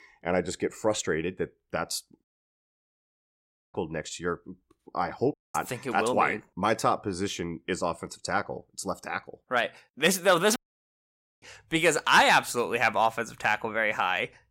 and i just get frustrated that that's tackle next year I hope not. I think it That's will. That's why be. my top position is offensive tackle. It's left tackle. Right. This, this is because I absolutely have offensive tackle very high.